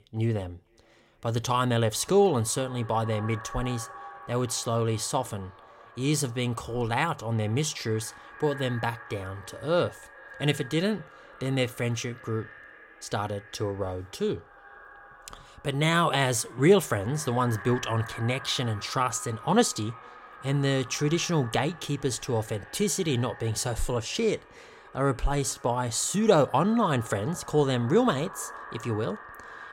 knew them. By the time they left school, and certainly by their mid 20s, they would slowly soften. Years of being called out on their mistruths brought them back down to earth. And if it didn't, then their friendship group started to erode too. But now, as real friends, the ones built on connection and trust and honesty, and the traditional gatekeepers to authenticity not being so full of shit, are replaced by pseudo online friends, call them real mates, if you will.